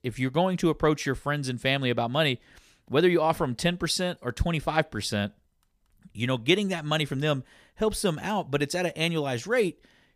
if you're going to approach your friends and family about money, whether you offer them 10% or 25%, you know, getting that money from them helps them out, but it's at an annualized rate.